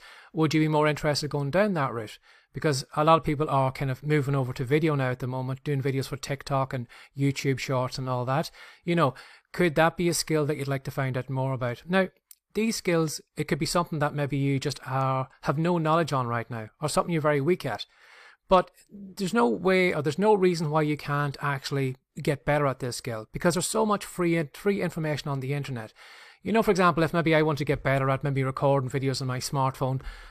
Would you be more interested going down that route? Because a lot of people are kind of moving over to video now at the moment, doing videos for TikTok and YouTube shorts and all that. You know, could that be a skill that you'd like to find out more about? Now, these skills it could be something that maybe you just are, have no knowledge on right now or something you're very weak at but there's no way or there's no reason why you can't actually get better at this skill because there's so much free and free information on the internet you know for example if maybe i want to get better at maybe recording videos on my smartphone